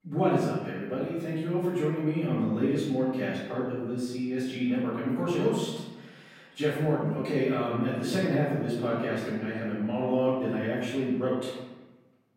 What is up, everybody? Thank you all for joining me on the latest Mortcast, part of the CSG Network. I'm of course your host, Jeff Morton. Okay, um, at the second half of this podcast, I'm, I have a monologue that I actually wrote